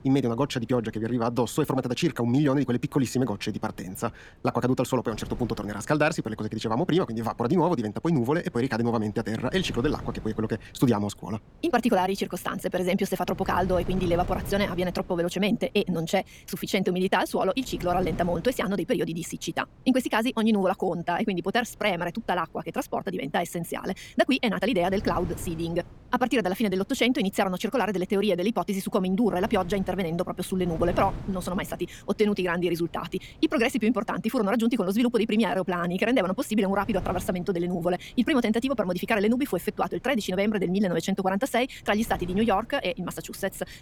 in media una goccia di pioggia che vi arriva addosso è formata da circa un milione di quelle piccolissime gocce di partenza. L'acqua caduta al suolo poi a un certo punto tornerà a scaldarsi per le cose che dicevamo prima, quindi evapora di nuovo, diventa poi nuvole e poi ricade nuovamente a terra. È il ciclo dell'acqua che poi è quello che studiamo a scuola. In particolari circostanze, per esempio se fa troppo caldo e quindi l'evaporazione avviene troppo velocemente e non c'è sufficiente umidità al suolo, il ciclo rallenta molto e si hanno dei periodi di siccità. In questi casi ogni nuvola conta e quindi poter spremere tutta l'acqua che trasporta diventa essenziale. Da qui è nata l'idea del cloud seeding. A partire dalla fine dell'Ottocento iniziarono a circolare delle teorie e delle ipotesi su come indurre la pioggia intervenendo proprio sulle nuvole, però non sono mai stati ottenuti grandi risultati. I progressi più importanti furono raggiunti con lo sviluppo dei primi aeroplani che rendevano possibile un rapido attraversamento delle nuvole. Il primo tentativo per modificare le nubi fu effettuato il 13 novembre del 1946 tra gli stati di New York e il Massachusetts,